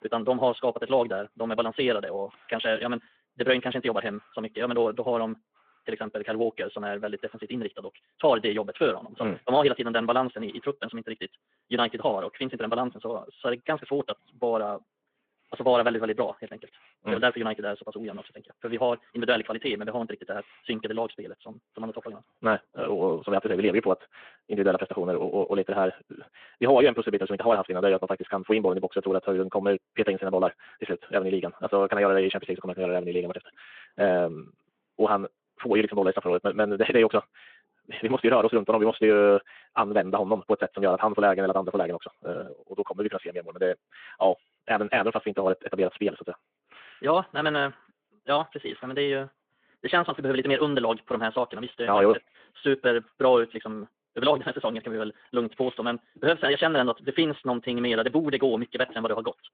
Utan de har skapat ett lag där de är balanserade och kanske, ja men, De Bruyne kanske inte jobbar hem så mycket, ja men då, då har de till exempel Kyle Walker som är väldigt defensivt inriktad och tar det jobbet för honom. Så mm. att de har hela tiden den balansen i, i truppen som inte riktigt United har och finns inte den balansen så, så är det ganska svårt att vara Alltså vara väldigt, väldigt bra helt enkelt. Mm. Det är väl därför United är så pass ojämn också tänker jag. För vi har individuell kvalitet men vi har inte riktigt det här synkade lagspelet som de andra topplagarna Nej och Som vi alltid säger, vi lever ju på att individuella prestationer och, och, och lite det här. Vi har ju en pusselbit som vi inte har haft innan. Det är ju att man faktiskt kan få in bollen i box. Och jag tror att Höglund kommer peta in sina bollar till slut, även i ligan. Alltså, kan han göra det i Champions League så kommer han kunna göra det även i ligan vartefter. Ehm, och han får ju liksom bollar i straffområdet. Men, men det, det är ju också... Vi måste ju röra oss runt honom. Vi måste ju använda honom på ett sätt som gör att han får lägen eller att andra får lägen också. Och då kommer vi kunna se mer mål. men det, ja, även, även fast vi inte har ett etablerat spel, så att säga. Ja, nej men ja, precis. Nej, men det, är ju, det känns som att vi behöver lite mer underlag på de här sakerna. Visst, det ja, har jo. inte sett superbra ut liksom, överlag den här säsongen, kan vi väl lugnt påstå. Men... Behövs, jag känner ändå att det finns någonting mer. det borde gå mycket bättre än vad det har gått.